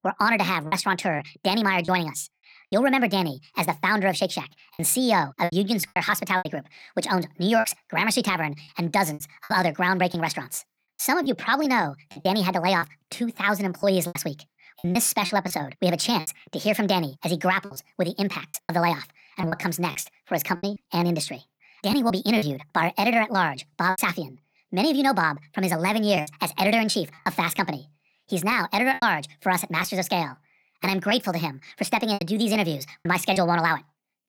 we're honored to have restaurateur Danny Meyer joining us. You'll remember Danny as the founder of Shake Shack and CEO of Union Square Hospitality Group, which owns New York's Gramercy Tavern and dozens of other groundbreaking restaurants. Some of you probably know that Danny had to lay off. 2000 employees last week. In this special episode, we have a chance to hear from Danny as he grapples with the impacts of the layoff and what comes next for his company and industry. Danny will be interviewed by our editor at large, Bob Safian. Many of you know Bob from his 11 years as editor in chief of Fast Company. He's now editor at large for us at Masters of Scale. And I'm grateful to him for stepping in to do these interviews when my schedule won't allow it.